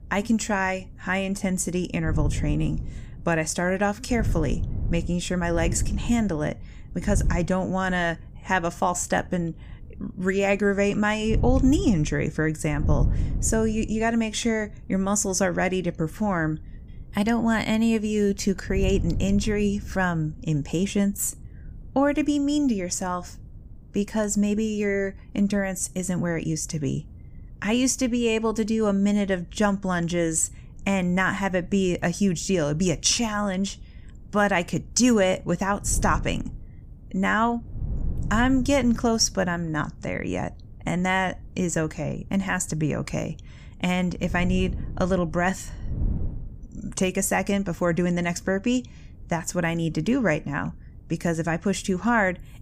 I can try high intensity interval training. But I started off carefully, making sure my legs can handle it because I don't want to have a false step and re aggravate my old knee injury, for example. So you, you got to make sure your muscles are ready to perform. I don't want any of you to create an injury from impatience. Or to be mean to yourself because maybe your endurance isn't where it used to be. I used to be able to do a minute of jump lunges and not have it be a huge deal. It'd be a challenge, but I could do it without stopping. Now I'm getting close, but I'm not there yet. And that is okay and has to be okay. And if I need a little breath, take a second before doing the next burpee, that's what I need to do right now. Because if I push too hard,